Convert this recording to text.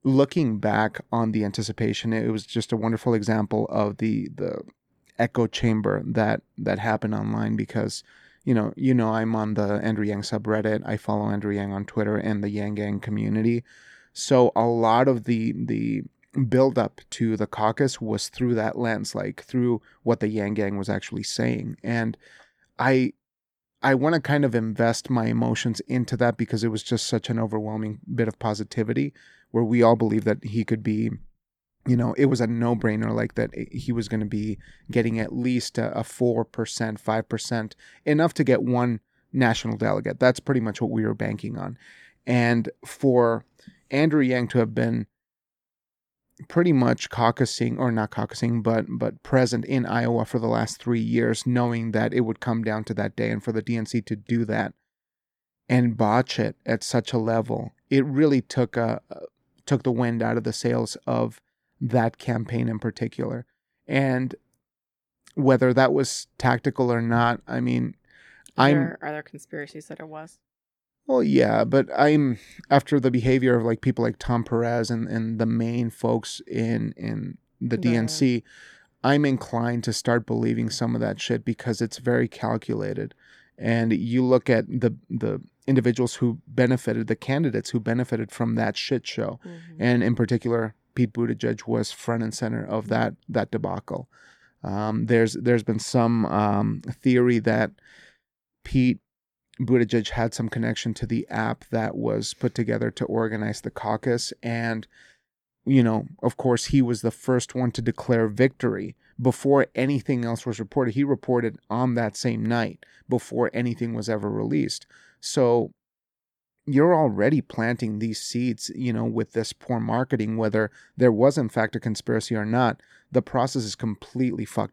looking back on the anticipation, it was just a wonderful example of the, the echo chamber that that happened online because you know you know I'm on the Andrew Yang subreddit, I follow Andrew Yang on Twitter, and the Yang Gang community. So a lot of the the buildup to the caucus was through that lens, like through what the Yang Gang was actually saying. And I I want to kind of invest my emotions into that because it was just such an overwhelming bit of positivity where we all believe that he could be, you know, it was a no-brainer like that he was going to be getting at least a four percent, five percent, enough to get one national delegate. That's pretty much what we were banking on. And for Andrew Yang to have been pretty much caucusing, or not caucusing, but but present in Iowa for the last three years, knowing that it would come down to that day, and for the DNC to do that and botch it at such a level, it really took a uh, took the wind out of the sails of that campaign in particular. And whether that was tactical or not, I mean, are I'm... There, are there conspiracies that it was? Well, yeah, but I'm after the behavior of like people like Tom Perez and, and the main folks in, in the, the DNC, I'm inclined to start believing some of that shit because it's very calculated. And you look at the, the individuals who benefited, the candidates who benefited from that shit show. Mm-hmm. And in particular, Pete Buttigieg was front and center of that, that debacle. Um, there's There's been some um, theory that Pete buddha judge had some connection to the app that was put together to organize the caucus and you know of course he was the first one to declare victory before anything else was reported he reported on that same night before anything was ever released so you're already planting these seeds you know with this poor marketing whether there was in fact a conspiracy or not the process is completely